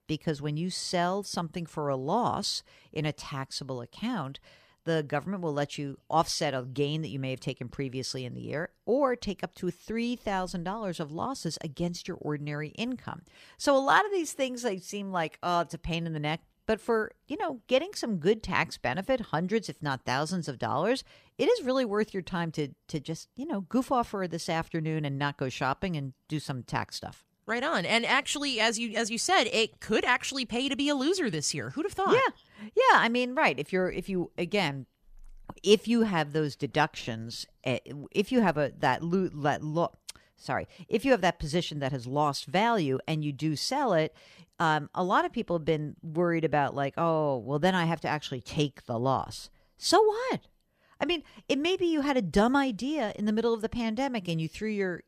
Because when you sell something for a loss in a taxable account, the government will let you offset a gain that you may have taken previously in the year or take up to $3000 of losses against your ordinary income so a lot of these things they seem like oh it's a pain in the neck but for you know getting some good tax benefit hundreds if not thousands of dollars it is really worth your time to to just you know goof off for this afternoon and not go shopping and do some tax stuff Right on, and actually, as you as you said, it could actually pay to be a loser this year. Who'd have thought? Yeah, yeah. I mean, right. If you're if you again, if you have those deductions, if you have a that loot let look, sorry, if you have that position that has lost value and you do sell it, um, a lot of people have been worried about like, oh, well, then I have to actually take the loss. So what? I mean, it may be you had a dumb idea in the middle of the pandemic and you threw your,